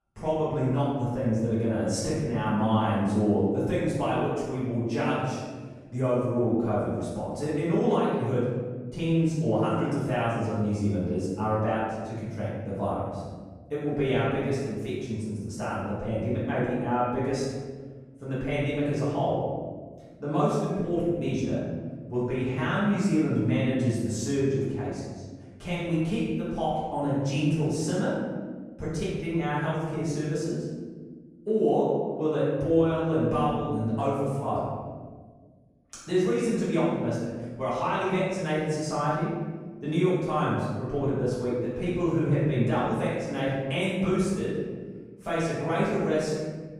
probably not the things that are going to stick in our minds or the things by which we will judge the overall COVID response. In all likelihood, tens or hundreds of thousands of New Zealanders are about to contract the virus. It will be our biggest infection since the start of the pandemic, maybe our biggest from the pandemic as a whole. The most important measure will be how New Zealand manages the surge of cases. Can we keep the pot on a gentle simmer? Protecting our healthcare services, or will it boil and bubble and overflow? There's reason to be optimistic. We're a highly vaccinated society. The New York Times reported this week that people who have been double vaccinated and boosted face a greater risk